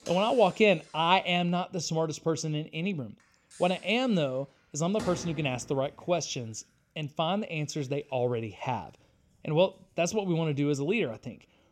and when i walk in i am not the smartest person in any room what i am though is I'm the person who can ask the right questions and find the answers they already have. And well, that's what we wanna do as a leader, I think.